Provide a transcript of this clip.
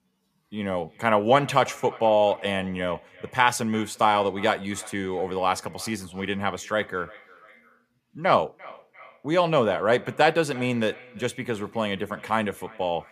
you know kind of one touch football and you know the pass and move style that we got used to over the last couple seasons when we didn't have a striker no we all know that right but that doesn't mean that just because we're playing a different kind of football